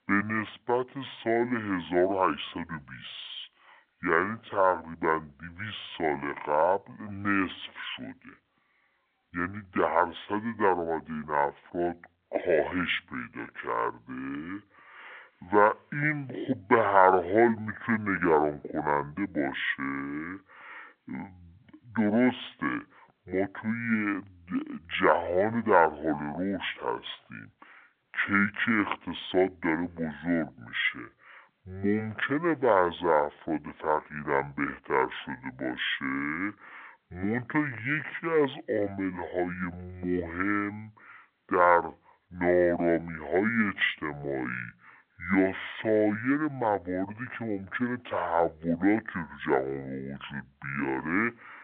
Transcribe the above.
به نسبت سال 1820 یعنی تقریبا 200 سال قبل نصف شده یعنی درصد درآمد این افراد کاهش پیدا کرده و این خب به هر حال میتونه نگران کننده باشه درسته ما توی جهان در حال رشد هستیم کیک اقتصاد داره بزرگ میشه ممکنه بعض افراد فقیرم بهتر شده باشه مونتا یکی از عاملهای مهم در نارامی های اجتماعی یا سایر مواردی که ممکنه تحولاتی تو جمعان به وجود بیاره